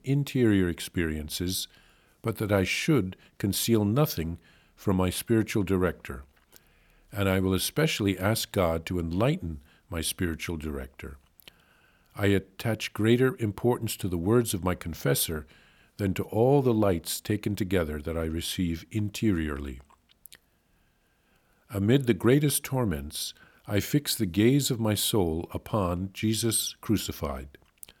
interior experiences. But that I should conceal nothing from my spiritual director, and I will especially ask God to enlighten my spiritual director. I attach greater importance to the words of my confessor than to all the lights taken together that I receive interiorly. Amid the greatest torments, I fix the gaze of my soul upon Jesus crucified.